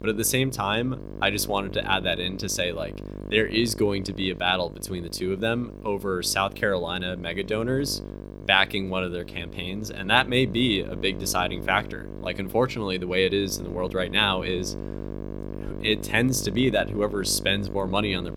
But at the same time, I just wanted to add that in to say, like, there is going to be a battle between the two of them over South Carolina mega donors backing one of their campaigns and that may be a big deciding factor. Like unfortunately the way it is in the world right now is it tends to be that whoever spends more money on their